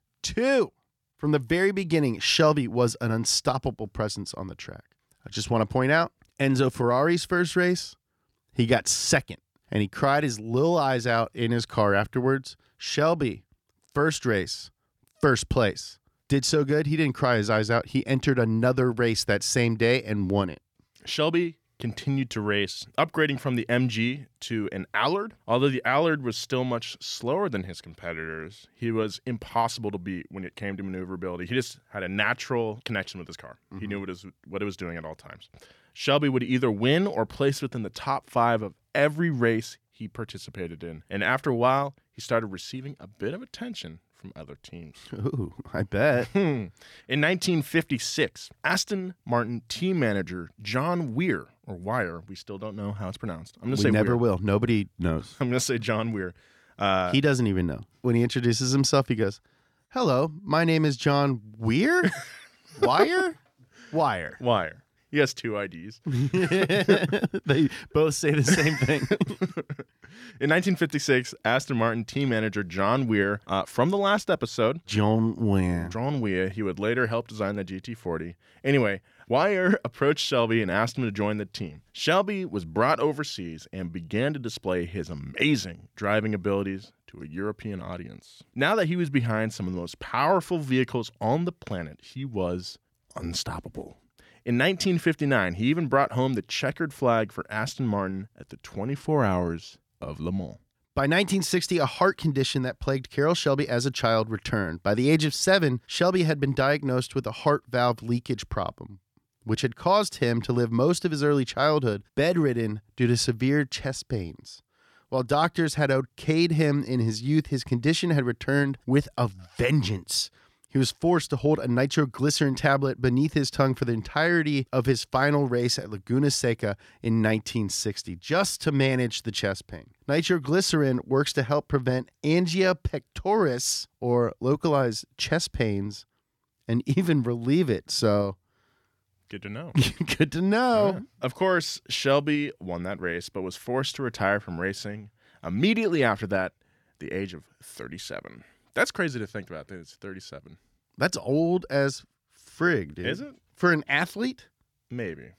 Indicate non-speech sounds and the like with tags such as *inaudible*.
too. From the very beginning, Shelby was an unstoppable presence on the track. I just want to point out Enzo Ferrari's first race, he got second and he cried his little eyes out in his car afterwards. Shelby, first race, first place. Did so good, he didn't cry his eyes out. He entered another race that same day and won it. Shelby. Continued to race, upgrading from the MG to an Allard. Although the Allard was still much slower than his competitors, he was impossible to beat when it came to maneuverability. He just had a natural connection with his car, mm-hmm. he knew what it, was, what it was doing at all times. Shelby would either win or place within the top five of every race he participated in. And after a while, he started receiving a bit of attention. From other teams. oh I bet. *laughs* In nineteen fifty-six, Aston Martin team manager John Weir, or wire, we still don't know how it's pronounced. I'm gonna we say never Weir. Never will. Nobody knows. I'm gonna say John Weir. Uh, he doesn't even know. When he introduces himself, he goes, Hello, my name is John Weir. *laughs* wire? Wire. Wire. He has two IDs. *laughs* *laughs* they both say the same thing. *laughs* In 1956, Aston Martin team manager John Weir uh, from the last episode John Weir. John Weir. He would later help design the GT40. Anyway, Weir approached Shelby and asked him to join the team. Shelby was brought overseas and began to display his amazing driving abilities to a European audience. Now that he was behind some of the most powerful vehicles on the planet, he was unstoppable. In 1959, he even brought home the checkered flag for Aston Martin at the 24 Hours of Le Mans. By 1960, a heart condition that plagued Carol Shelby as a child returned. By the age of seven, Shelby had been diagnosed with a heart valve leakage problem, which had caused him to live most of his early childhood bedridden due to severe chest pains. While doctors had okayed him in his youth, his condition had returned with a vengeance. He was forced to hold a nitroglycerin tablet beneath his tongue for the entirety of his final race at Laguna Seca in 1960 just to manage the chest pain. Nitroglycerin works to help prevent angina pectoris or localized chest pains and even relieve it, so good to know. *laughs* good to know. Oh, yeah. Of course, Shelby won that race but was forced to retire from racing immediately after that at the age of 37. That's crazy to think about. I think it's thirty-seven. That's old as frig, dude. Is it for an athlete? Maybe,